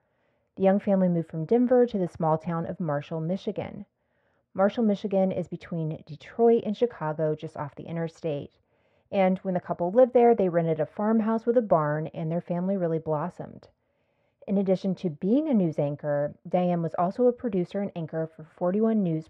The young family moved from Denver to the small town of Marshall, Michigan. Marshall, Michigan is between Detroit and Chicago, just off the interstate. And when the couple lived there, they rented a farmhouse with a barn, and their family really blossomed. In addition to being a news anchor, Diane was also a producer and anchor for 41 News